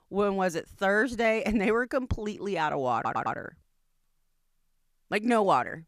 When was it Thursday? And they were completely out of water. Like no water.